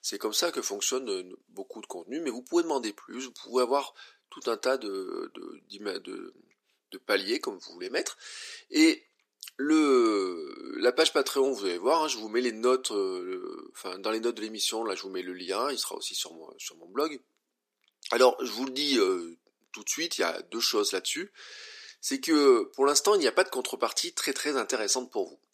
c'est comme ça que fonctionne beaucoup de contenu mais vous pouvez demander plus vous pouvez avoir tout un tas de, de, de, de de palier, comme vous voulez mettre, et le la page Patreon, vous allez voir, hein, je vous mets les notes, euh, le, enfin dans les notes de l'émission, là je vous mets le lien, il sera aussi sur mon, sur mon blog, alors je vous le dis euh, tout de suite, il y a deux choses là-dessus, c'est que pour l'instant il n'y a pas de contrepartie très très intéressante pour vous,